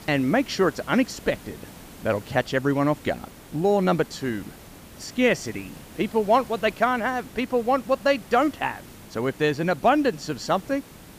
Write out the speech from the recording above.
and make sure it's unexpected. That'll catch everyone off guard. Law number 2. Scarcity. People want what they can't have. People want what they don't have. So if there's an abundance of something,